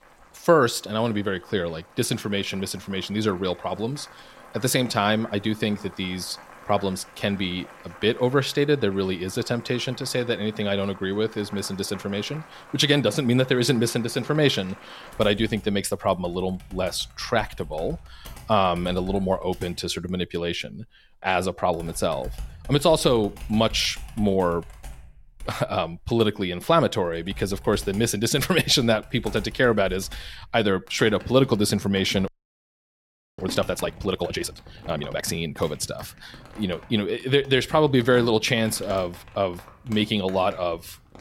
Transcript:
First, and I want to be very clear: like disinformation, misinformation, these are real problems. At the same time, I do think that these problems can be a bit overstated. There really is a temptation to say that anything I don't agree with is mis- and disinformation, which again doesn't mean that there isn't mis- and disinformation, but I do think that makes the problem a little less tractable um, and a little more open to sort of manipulation as a problem itself. Um, it's also much more. Um, politically inflammatory because of course the miss and disinformation that people tend to care about is either straight up political disinformation or the stuff that's like political adjacent um, you know vaccine covid stuff you know, you know it, there, there's probably very little chance of of making a lot of